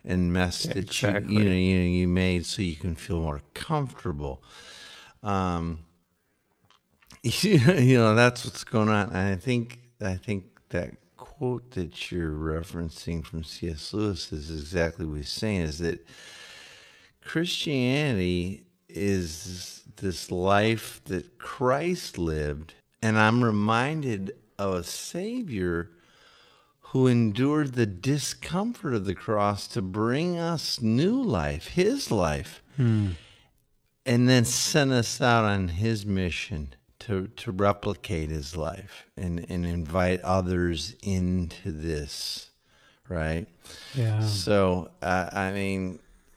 and mess that yeah, exactly. you, you know you made, so you can feel more comfortable. Um, you, know, you know that's what's going on. And I think I think that quote that you're referencing from C.S. Lewis is exactly what he's saying: is that Christianity is this life that Christ lived, and I'm reminded of a Savior who endured the discomfort of the cross to bring us new life, His life. Hmm. And then sent us out on his mission to, to replicate his life and, and invite others into this, right? Yeah. So I mean,